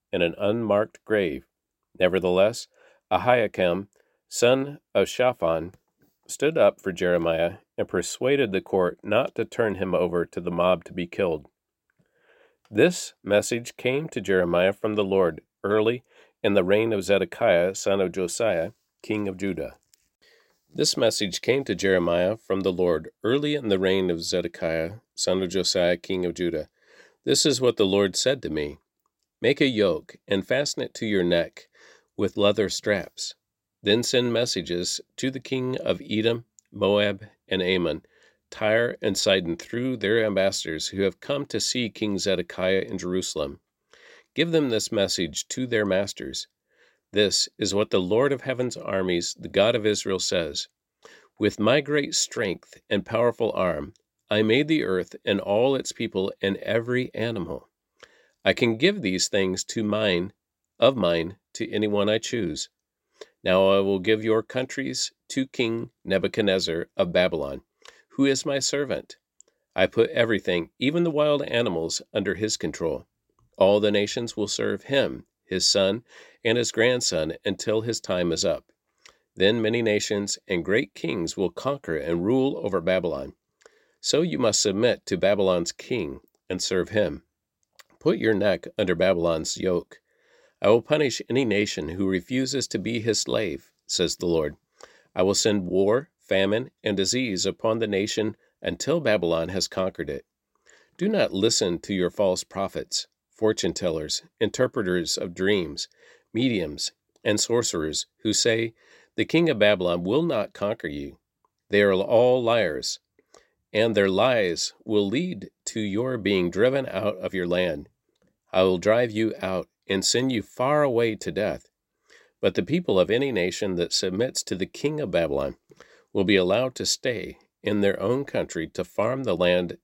in an unmarked grave. Nevertheless, Ahiakim, son of Shaphan, Stood up for Jeremiah and persuaded the court not to turn him over to the mob to be killed. This message came to Jeremiah from the Lord early in the reign of Zedekiah son of Josiah king of Judah. This message came to Jeremiah from the Lord early in the reign of Zedekiah son of Josiah king of Judah. This is what the Lord said to me Make a yoke and fasten it to your neck with leather straps. Then send messages to the king of Edom, Moab, and Ammon, Tyre, and Sidon through their ambassadors, who have come to see King Zedekiah in Jerusalem. Give them this message to their masters: This is what the Lord of Heaven's armies, the God of Israel, says: With my great strength and powerful arm, I made the earth and all its people and every animal. I can give these things to mine, of mine, to anyone I choose. Now I will give your countries to King Nebuchadnezzar of Babylon, who is my servant. I put everything, even the wild animals, under his control. All the nations will serve him, his son, and his grandson until his time is up. Then many nations and great kings will conquer and rule over Babylon. So you must submit to Babylon's king and serve him. Put your neck under Babylon's yoke. I will punish any nation who refuses to be his slave, says the Lord. I will send war, famine, and disease upon the nation until Babylon has conquered it. Do not listen to your false prophets, fortune tellers, interpreters of dreams, mediums, and sorcerers who say, The king of Babylon will not conquer you. They are all liars, and their lies will lead to your being driven out of your land. I will drive you out. And send you far away to death. But the people of any nation that submits to the king of Babylon will be allowed to stay in their own country to farm the land